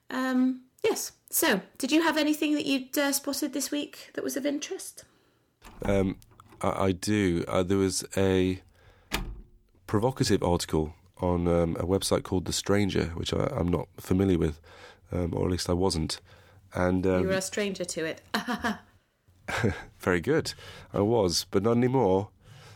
yes, so did you have anything that you'd uh, spotted this week that was of interest? Um, I, I do. Uh, there was a provocative article on um, a website called the stranger, which I, i'm not familiar with, um, or at least i wasn't. and um, you were a stranger to it. very good. i was, but not anymore,